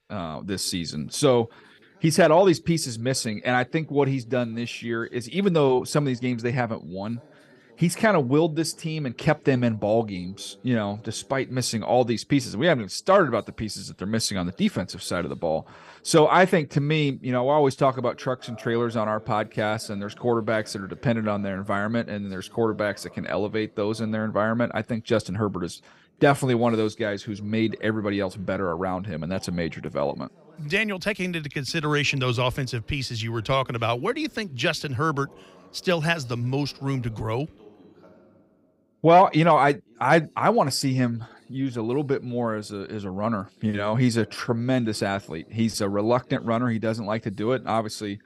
uh, this season. So. He's had all these pieces missing and I think what he's done this year is even though some of these games they haven't won he's kind of willed this team and kept them in ball games you know despite missing all these pieces. We haven't even started about the pieces that they're missing on the defensive side of the ball. So I think to me, you know, I we'll always talk about trucks and trailers on our podcast and there's quarterbacks that are dependent on their environment and then there's quarterbacks that can elevate those in their environment. I think Justin Herbert is definitely one of those guys who's made everybody else better around him and that's a major development daniel taking into consideration those offensive pieces you were talking about where do you think justin herbert still has the most room to grow well you know i i, I want to see him use a little bit more as a as a runner you know he's a tremendous athlete he's a reluctant runner he doesn't like to do it obviously